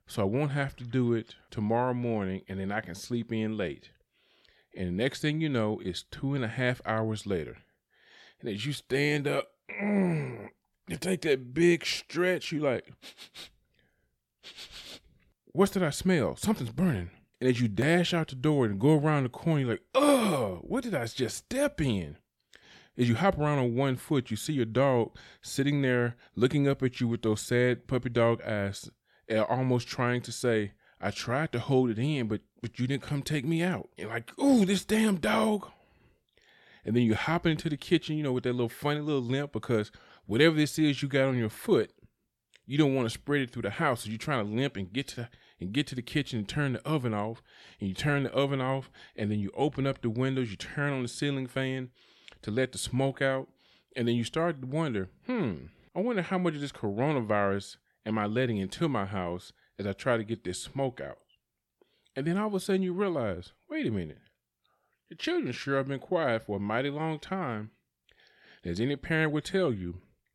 so I won't have to do it tomorrow morning and then I can sleep in late. And the next thing you know, it's two and a half hours later. And as you stand up, you take that big stretch, you like What's that I smell? Something's burning. And as you dash out the door and go around the corner, you're like, oh, what did I just step in? As you hop around on one foot, you see your dog sitting there looking up at you with those sad puppy dog eyes almost trying to say, I tried to hold it in, but but you didn't come take me out. And like, ooh, this damn dog. And then you hop into the kitchen, you know, with that little funny little limp, because whatever this is you got on your foot, you don't want to spread it through the house. So you're trying to limp and get to the, and get to the kitchen and turn the oven off. And you turn the oven off and then you open up the windows, you turn on the ceiling fan to let the smoke out. And then you start to wonder, hmm, I wonder how much of this coronavirus Am I letting into my house as I try to get this smoke out? And then all of a sudden, you realize, wait a minute, the children sure have been quiet for a mighty long time. As any parent would tell you,